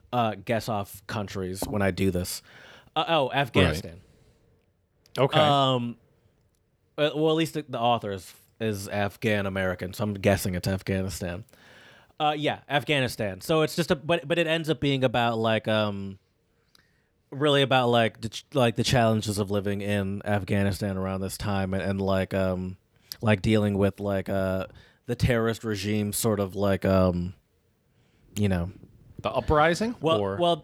uh guess off countries when I do this. Uh, oh, Afghanistan. Right okay um, well at least the, the author is, is afghan-american so i'm guessing it's afghanistan uh, yeah afghanistan so it's just a but, but it ends up being about like um really about like the, like the challenges of living in afghanistan around this time and, and like um like dealing with like uh the terrorist regime sort of like um you know the uprising well or well he,